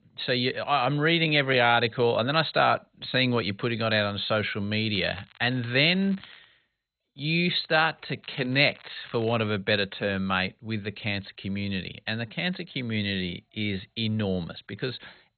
so you, I'm reading every article and then I start seeing what you're putting on out on social media. And then you start to connect for want of a better term, mate, with the cancer community. And the cancer community is enormous because